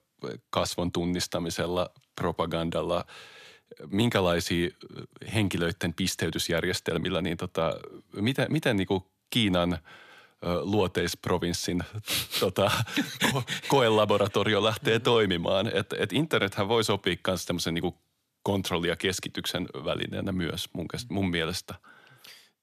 kasvon tunnistamisella, propagandalla, minkälaisia henkilöiden pisteytysjärjestelmillä, niin tota, miten, miten niinku Kiinan luoteisprovinssin tota, koelaboratorio lähtee toimimaan. Että et internethän voi sopia myös niin kontrolli- ja keskityksen välineenä myös mun, mun mielestä.